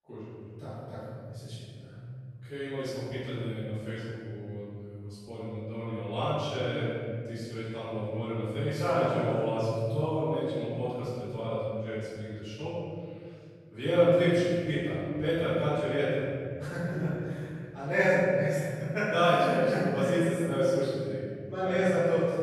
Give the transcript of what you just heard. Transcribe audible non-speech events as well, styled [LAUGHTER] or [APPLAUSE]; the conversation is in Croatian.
Koži, koži. Tako, tako, mi se čini, da. Ok, imali smo pitanje na Facebooku od gospodina Donija Lanče. Ti si već tamo odgovorio na Facebooku. Nećemo ulaziti u to. Nećemo podcast pretvarati u Jerry Springer Show. Vjeran Tripčić pita Petar, kad će vjetar? [LAUGHS] A ne znam, ne znam. [LAUGHS] Daj će kobasica se treba sušiti. Ma Kako ne znam, to,